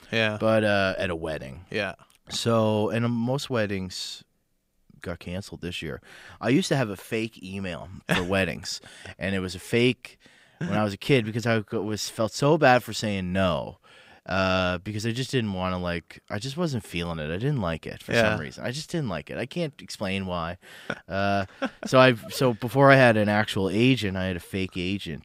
Yeah. But uh, at a wedding. Yeah. So and in most weddings got canceled this year i used to have a fake email for weddings and it was a fake when i was a kid because i was felt so bad for saying no uh, because i just didn't want to like i just wasn't feeling it i didn't like it for yeah. some reason i just didn't like it i can't explain why uh, so i so before i had an actual agent i had a fake